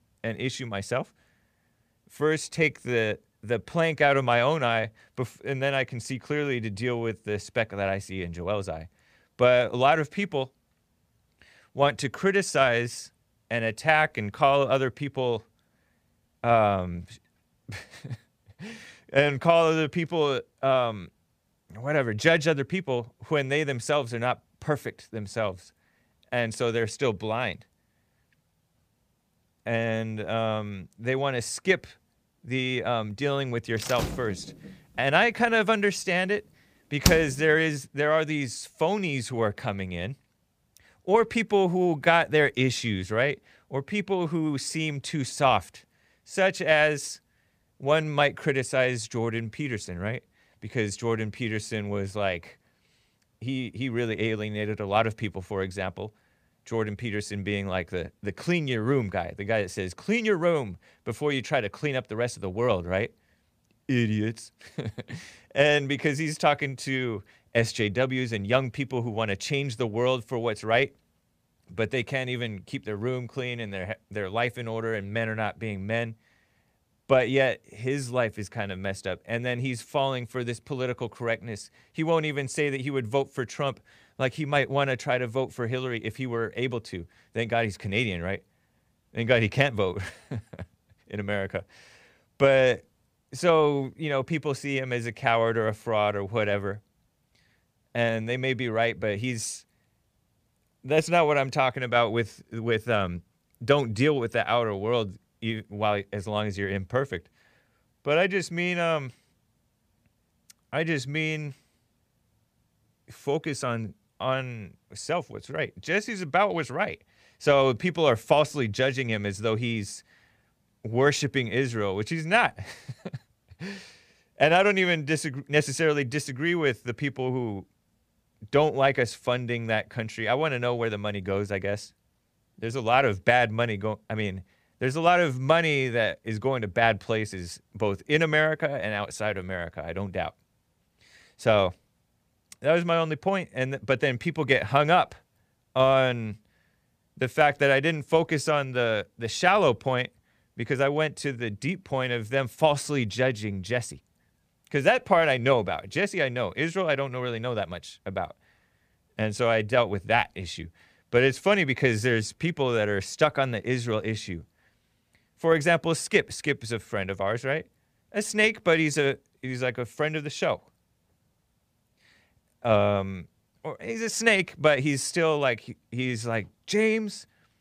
and issue myself, first take the, the plank out of my own eye, bef- and then I can see clearly to deal with the speck that I see in Joel's eye. But a lot of people want to criticize and attack and call other people um, and call other people um, whatever judge other people when they themselves are not perfect themselves and so they're still blind and um, they want to skip the um, dealing with yourself first and i kind of understand it because there, is, there are these phonies who are coming in or people who got their issues, right? Or people who seem too soft, such as one might criticize Jordan Peterson, right? Because Jordan Peterson was like, he, he really alienated a lot of people, for example. Jordan Peterson being like the, the clean your room guy, the guy that says, clean your room before you try to clean up the rest of the world, right? Idiots. and because he's talking to, SJWs and young people who want to change the world for what's right, but they can't even keep their room clean and their, their life in order, and men are not being men. But yet, his life is kind of messed up. And then he's falling for this political correctness. He won't even say that he would vote for Trump. Like he might want to try to vote for Hillary if he were able to. Thank God he's Canadian, right? Thank God he can't vote in America. But so, you know, people see him as a coward or a fraud or whatever. And they may be right, but he's—that's not what I'm talking about. With with um, don't deal with the outer world you, while as long as you're imperfect. But I just mean, um, I just mean focus on on self. What's right? Jesse's about what's right. So people are falsely judging him as though he's worshiping Israel, which he's not. and I don't even disagree, necessarily disagree with the people who don't like us funding that country. I want to know where the money goes, I guess. There's a lot of bad money going. I mean, there's a lot of money that is going to bad places, both in America and outside of America, I don't doubt. So that was my only point. And, but then people get hung up on the fact that I didn't focus on the, the shallow point because I went to the deep point of them falsely judging Jesse. Because that part I know about Jesse, I know Israel. I don't know, really know that much about, and so I dealt with that issue. But it's funny because there's people that are stuck on the Israel issue. For example, Skip. Skip is a friend of ours, right? A snake, but he's a he's like a friend of the show. Um, or he's a snake, but he's still like he's like James.